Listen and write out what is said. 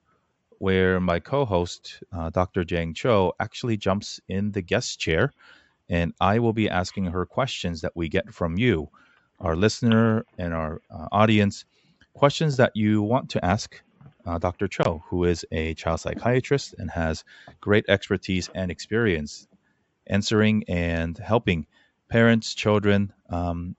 where my co host, uh, Dr. Jang Cho, actually jumps in the guest chair, and I will be asking her questions that we get from you, our listener and our uh, audience, questions that you want to ask. Uh, Dr. Cho, who is a child psychiatrist and has great expertise and experience answering and helping parents, children, um,